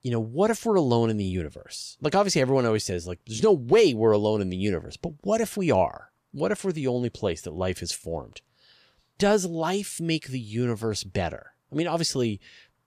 you know, what if we're alone in the universe? Like, obviously, everyone always says like, "There's no way we're alone in the universe." But what if we are? What if we're the only place that life has formed? Does life make the universe better? I mean, obviously,